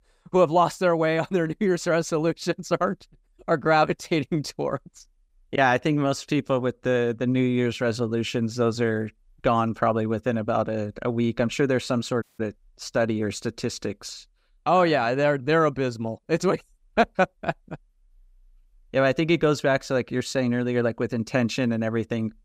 who have lost their way on their New Year's resolutions are are gravitating towards. Yeah, I think most people with the the New Year's resolutions, those are gone probably within about a, a week. I'm sure there's some sort of study or statistics. Oh yeah, they're they're abysmal. It's what... yeah, I think it goes back to like you're saying earlier, like with intention and everything,